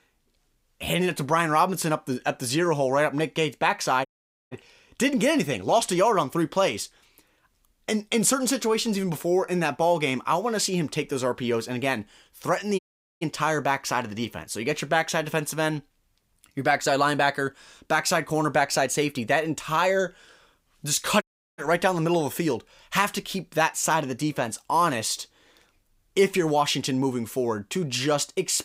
handing it to brian robinson up the at the zero hole right up nick gates backside didn't get anything lost a yard on three plays and in certain situations even before in that ball game i want to see him take those rpos and again threaten the entire backside of the defense so you get your backside defensive end your backside linebacker backside corner backside safety that entire just cut it right down the middle of the field have to keep that side of the defense honest if you're washington moving forward to just